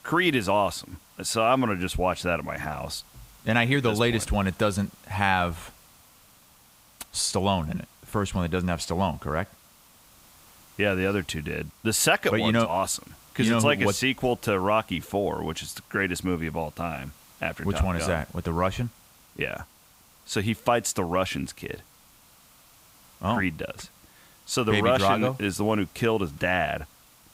creed is awesome so i'm gonna just watch that at my house and i hear the latest point. one it doesn't have Stallone in it. First one that doesn't have Stallone, correct? Yeah, the other two did. The second but you one's know, awesome because it's like who, what, a sequel to Rocky Four, which is the greatest movie of all time. After which Tom one God. is that with the Russian? Yeah, so he fights the Russians, kid. Creed oh. does. So the Baby Russian Drago? is the one who killed his dad,